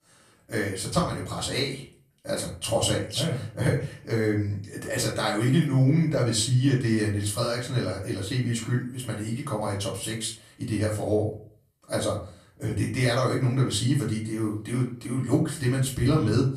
øh, så tager man jo pres af. Altså, trods alt. Ja, ja. øh, altså, der er jo ikke nogen, der vil sige, at det er Nils Frederiksen eller, eller CV's skyld, hvis man ikke kommer i top 6 i det her forår. Altså, det, det er der jo ikke nogen, der vil sige, fordi det er jo, det er jo, det er jo logisk det, man spiller mm. med,